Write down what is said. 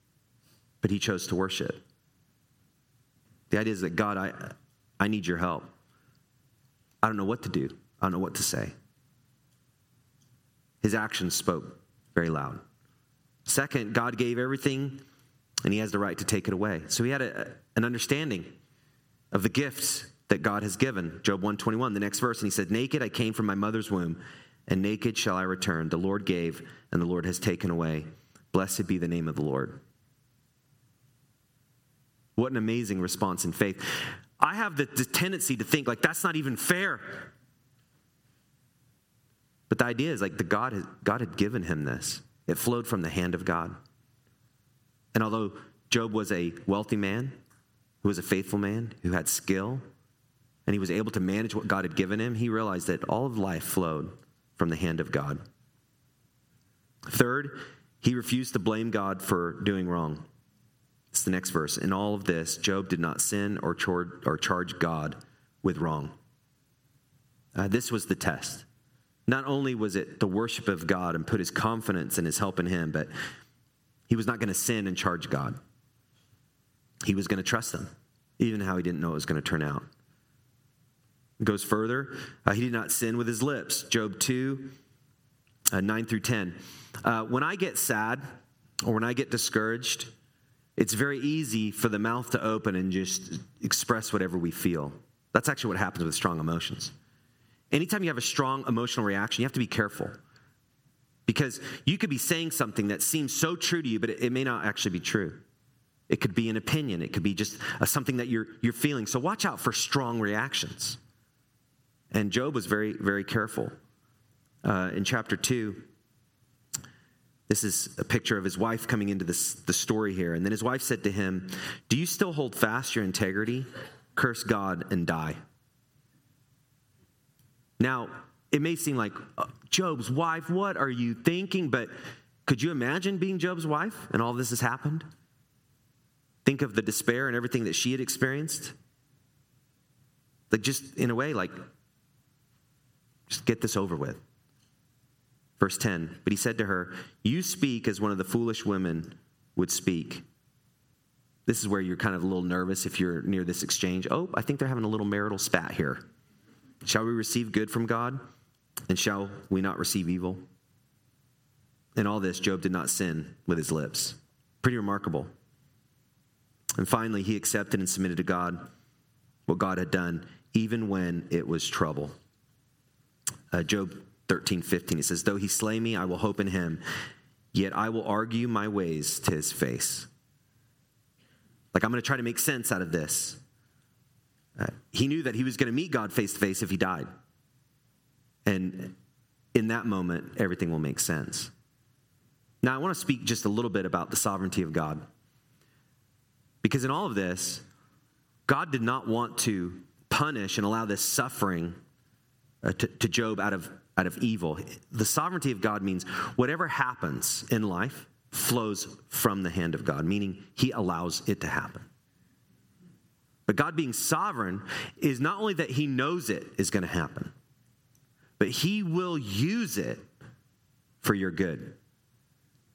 but he chose to worship the idea is that god I, I need your help i don't know what to do i don't know what to say his actions spoke very loud second god gave everything and he has the right to take it away so he had a, an understanding of the gifts that god has given job 121 the next verse and he said naked i came from my mother's womb and naked shall i return the lord gave and the lord has taken away blessed be the name of the lord what an amazing response in faith. I have the, the tendency to think, like, that's not even fair. But the idea is, like, the God, has, God had given him this. It flowed from the hand of God. And although Job was a wealthy man, who was a faithful man, who had skill, and he was able to manage what God had given him, he realized that all of life flowed from the hand of God. Third, he refused to blame God for doing wrong. It's the next verse. In all of this, Job did not sin or charge God with wrong. Uh, this was the test. Not only was it the worship of God and put his confidence and his help in him, but he was not going to sin and charge God. He was going to trust them, even how he didn't know it was going to turn out. It goes further. Uh, he did not sin with his lips. Job 2 uh, 9 through 10. Uh, when I get sad or when I get discouraged, it's very easy for the mouth to open and just express whatever we feel. That's actually what happens with strong emotions. Anytime you have a strong emotional reaction, you have to be careful. Because you could be saying something that seems so true to you, but it may not actually be true. It could be an opinion, it could be just something that you're, you're feeling. So watch out for strong reactions. And Job was very, very careful uh, in chapter 2. This is a picture of his wife coming into this, the story here. And then his wife said to him, Do you still hold fast your integrity? Curse God and die. Now, it may seem like oh, Job's wife, what are you thinking? But could you imagine being Job's wife and all this has happened? Think of the despair and everything that she had experienced. Like, just in a way, like, just get this over with. Verse 10. But he said to her, you speak as one of the foolish women would speak. This is where you're kind of a little nervous if you're near this exchange. Oh, I think they're having a little marital spat here. Shall we receive good from God? And shall we not receive evil? In all this, Job did not sin with his lips. Pretty remarkable. And finally, he accepted and submitted to God what God had done, even when it was trouble. Uh, Job 13, 15, it says, Though he slay me, I will hope in him. Yet I will argue my ways to his face. Like, I'm going to try to make sense out of this. He knew that he was going to meet God face to face if he died. And in that moment, everything will make sense. Now, I want to speak just a little bit about the sovereignty of God. Because in all of this, God did not want to punish and allow this suffering to Job out of, out of evil. The sovereignty of God means whatever happens in life flows from the hand of God, meaning He allows it to happen. But God being sovereign is not only that He knows it is going to happen, but He will use it for your good.